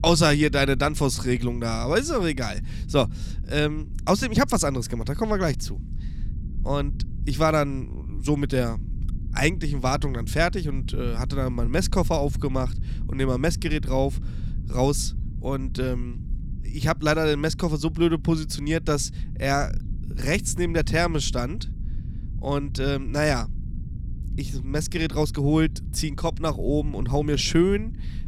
Außer hier deine danfoss regelung da. Aber ist doch egal. So. Ähm, außerdem, ich habe was anderes gemacht. Da kommen wir gleich zu. Und. Ich war dann so mit der eigentlichen Wartung dann fertig und äh, hatte dann meinen Messkoffer aufgemacht und nehme mein Messgerät rauf, raus. Und ähm, ich habe leider den Messkoffer so blöde positioniert, dass er rechts neben der Therme stand. Und äh, naja, ich habe Messgerät rausgeholt, ziehe den Kopf nach oben und hau mir schön an